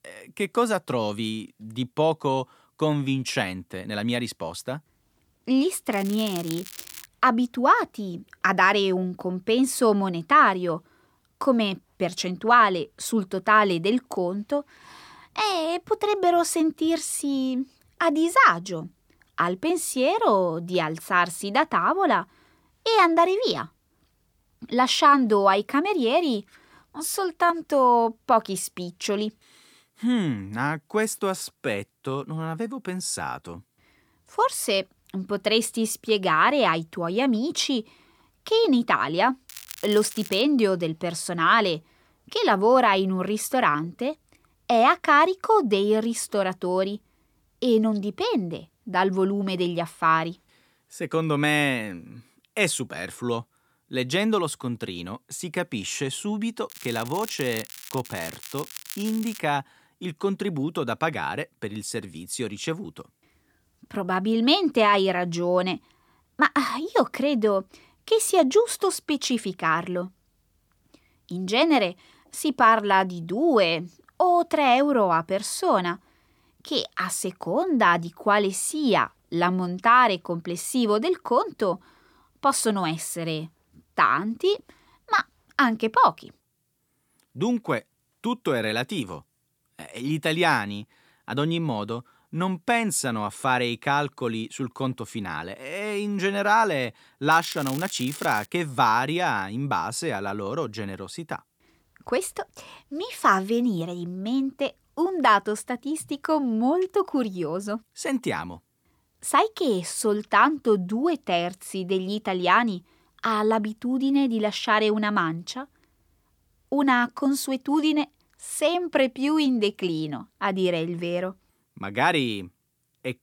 che cosa trovi di poco convincente nella mia risposta? Gli stranieri... Abituati a dare un compenso monetario come percentuale sul totale del conto e potrebbero sentirsi a disagio al pensiero di alzarsi da tavola e andare via, lasciando ai camerieri soltanto pochi spiccioli. Hmm, a questo aspetto non avevo pensato. Forse Potresti spiegare ai tuoi amici che in Italia lo stipendio del personale che lavora in un ristorante è a carico dei ristoratori e non dipende dal volume degli affari? Secondo me è superfluo. Leggendo lo scontrino si capisce subito che la voce coperto indica il contributo da pagare per il servizio ricevuto. Probabilmente hai ragione, ma io credo che sia giusto specificarlo. In genere si parla di 2 o 3 euro a persona, che a seconda di quale sia l'ammontare complessivo del conto possono essere tanti ma anche pochi. Dunque, tutto è relativo. Gli italiani, ad ogni modo, non pensano a fare i calcoli sul conto finale e in generale lasciano una cifra che varia in base alla loro generosità. Questo mi fa venire in mente un dato statistico molto curioso. Sentiamo. Sai che soltanto due terzi degli italiani ha l'abitudine di lasciare una mancia? Una consuetudine sempre più in declino, a dire il vero. Magari è